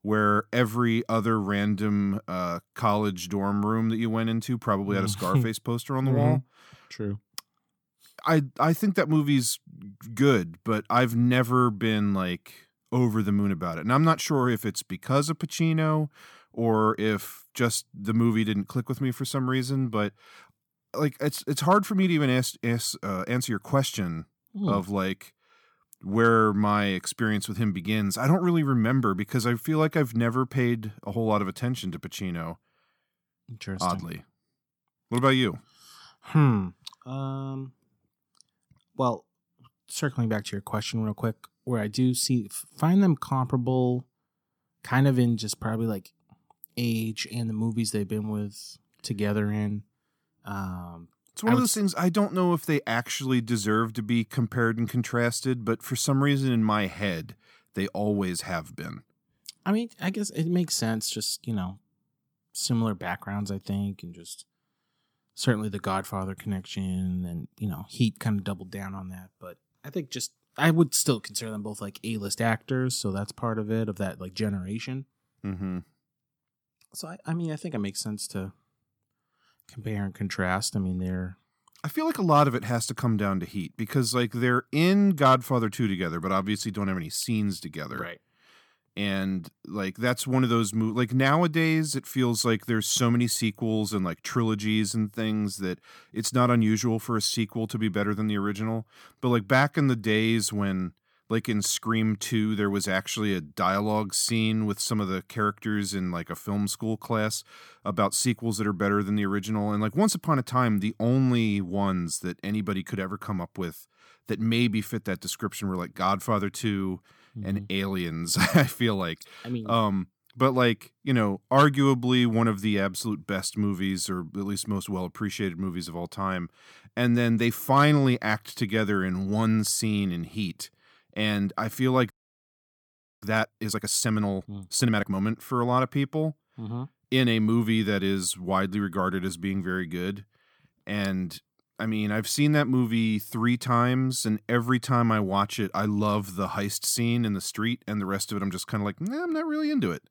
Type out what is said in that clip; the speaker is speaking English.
where every other random uh, college dorm room that you went into probably yeah. had a scarface poster on the mm-hmm. wall true I I think that movie's good, but I've never been like over the moon about it, and I'm not sure if it's because of Pacino or if just the movie didn't click with me for some reason. But like, it's it's hard for me to even ask, ask uh, answer your question Ooh. of like where my experience with him begins. I don't really remember because I feel like I've never paid a whole lot of attention to Pacino. Interesting. Oddly, what about you? Hmm. Um well circling back to your question real quick where i do see find them comparable kind of in just probably like age and the movies they've been with together in um it's one I of those s- things i don't know if they actually deserve to be compared and contrasted but for some reason in my head they always have been i mean i guess it makes sense just you know similar backgrounds i think and just certainly the godfather connection and you know heat kind of doubled down on that but i think just i would still consider them both like a list actors so that's part of it of that like generation mhm so i i mean i think it makes sense to compare and contrast i mean they're i feel like a lot of it has to come down to heat because like they're in godfather 2 together but obviously don't have any scenes together right and like that's one of those movies. Like nowadays, it feels like there's so many sequels and like trilogies and things that it's not unusual for a sequel to be better than the original. But like back in the days when, like in Scream 2, there was actually a dialogue scene with some of the characters in like a film school class about sequels that are better than the original. And like once upon a time, the only ones that anybody could ever come up with that maybe fit that description were like Godfather 2. And Mm -hmm. aliens, I feel like. I mean, um, but like, you know, arguably one of the absolute best movies or at least most well appreciated movies of all time. And then they finally act together in one scene in Heat. And I feel like that is like a seminal cinematic moment for a lot of people Uh in a movie that is widely regarded as being very good. And I mean, I've seen that movie 3 times and every time I watch it, I love the heist scene in the street and the rest of it I'm just kind of like, nah, I'm not really into it.